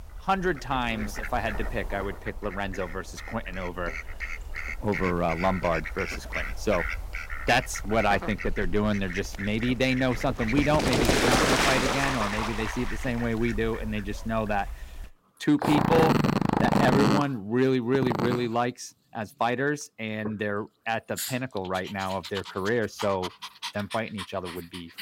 hundred times, if I had to pick, I would pick Lorenzo versus quentin over over uh, Lombard versus quentin So that's what I think that they're doing. They're just maybe they know something we don't. Maybe he's not going to fight again, or maybe they see it the same way we do, and they just know that. Two people that everyone really really, really likes as fighters, and they're at the pinnacle right now of their career, so them fighting each other would be